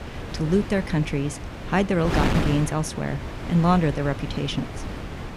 to loot their countries, hide their ill-gotten gains elsewhere, and launder their reputations.